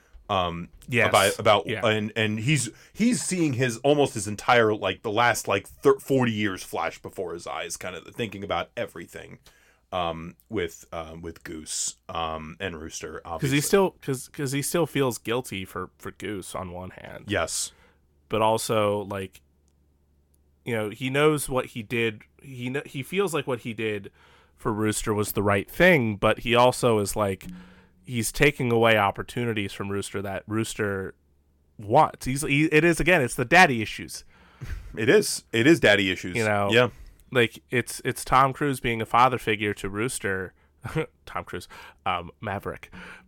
um yeah. about about yeah. and and he's he's seeing his almost his entire like the last like thir- 40 years flash before his eyes kind of thinking about everything um with um with Goose um and Rooster cuz he still cuz cuz he still feels guilty for for Goose on one hand yes but also like you know he knows what he did. He kn- he feels like what he did for Rooster was the right thing, but he also is like he's taking away opportunities from Rooster that Rooster wants. He's, he, it is again, it's the daddy issues. It is, it is daddy issues. You know, yeah, like it's it's Tom Cruise being a father figure to Rooster. Tom Cruise, um, Maverick,